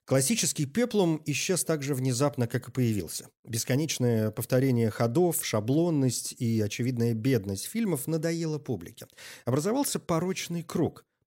Классический пеплом исчез так же внезапно, как и появился. Бесконечное повторение ходов, шаблонность и очевидная бедность фильмов надоело публике. Образовался порочный круг –